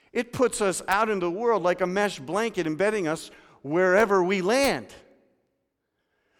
It puts us out in the world like a mesh blanket embedding us wherever we land.